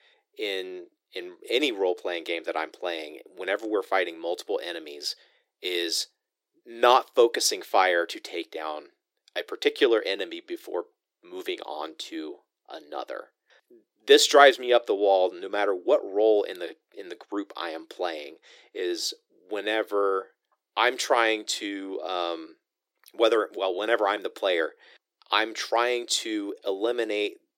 in in any role playing game that I'm playing. Whenever we're fighting multiple enemies, is not focusing fire to take down a particular enemy before moving on to another. This drives me up the wall. No matter what role in the in the group I am playing is whenever. I'm trying to, um, whether, well, whenever I'm the player, I'm trying to eliminate